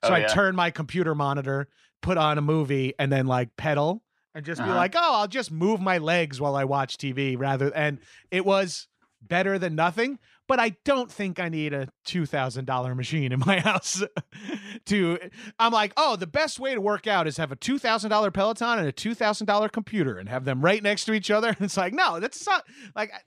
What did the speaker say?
so I yeah. turn my computer monitor, put on a movie and then like pedal and just uh-huh. be like, oh, I'll just move my legs while I watch TV rather and it was better than nothing but i don't think i need a $2000 machine in my house to i'm like oh the best way to work out is have a $2000 peloton and a $2000 computer and have them right next to each other and it's like no that's not like i